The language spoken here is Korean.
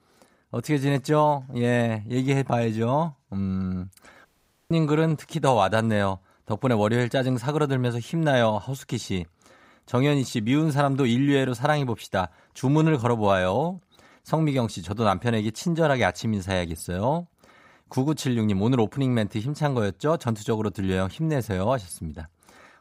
어떻게 지냈죠? 예, 얘기해 봐야죠. 음, 오프닝 글은 특히 더 와닿네요. 덕분에 월요일 짜증 사그러들면서 힘나요. 허수키 씨. 정현이 씨, 미운 사람도 인류애로 사랑해 봅시다. 주문을 걸어보아요. 성미경 씨, 저도 남편에게 친절하게 아침 인사해야겠어요. 9976님, 오늘 오프닝 멘트 힘찬 거였죠? 전투적으로 들려요. 힘내세요. 하셨습니다.